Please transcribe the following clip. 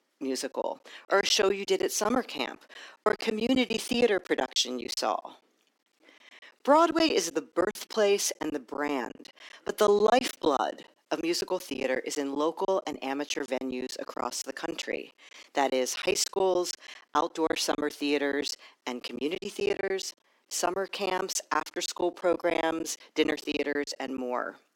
musical, or a show you did at summer camp, or a community theater production you saw. Broadway is the birthplace and the brand, but the lifeblood of musical theater is in local and amateur venues across the country. That is, high schools, outdoor summer theaters, and community theaters, summer camps, after school programs, dinner theaters, and more.